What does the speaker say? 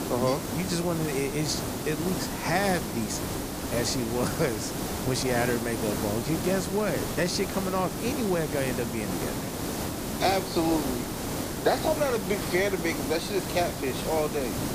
uh-huh. you, you just want it, to at least have decent as she was when she had her makeup on. Because guess what, that shit coming off anywhere if y'all end up being together. Absolutely, that's why I'm not a big fan of makeup. That shit is catfish all day.